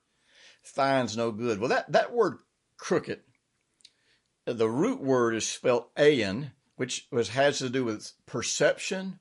finds no good. Well, that, that word crooked the root word is spelled A-N, which has to do with perception